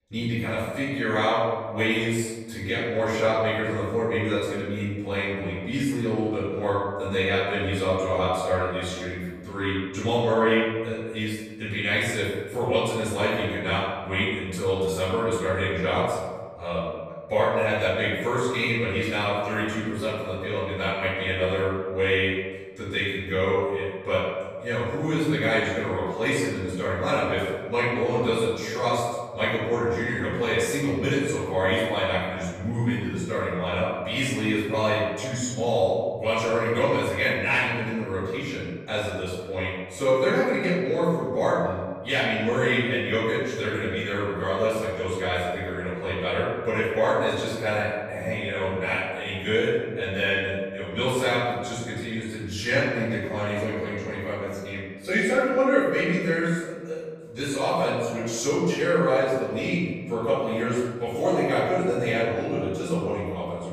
need to kind of figure out ways to get more shot makers on the floor maybe that's going to mean playing Malik Beasley a little bit more than they have been he's off to a hot start at least shooting from 3 Jamal Murray he's it'd be nice if for once in his life he could not wait until December to start hitting shots um, Barton had that big first game but he's now at 32% from the field I mean that might be another way that they can go but you know who is the guy who's going to replace him in the starting lineup if Mike Malone doesn't trust Michael Porter Jr. to play a single minute so far, he's probably not going to just move into the starting lineup. Beasley is probably too small. Juancho Hernan is again, not even in the rotation as of this point. So if they're not going to get more from Barton, yeah, I mean, Murray and Jokic, they're going to be there regardless. Like, those guys, I think, are going to play better. But if Barton is just kind of, eh, hey, you know, not any good, and then, you know, Millsap just continues to gently decline. He's only playing 25 minutes a game. So you start to wonder if maybe there's... Uh, this offense, which so terrorized the league for a couple of years before they got good, and then they had a little bit of a disappointing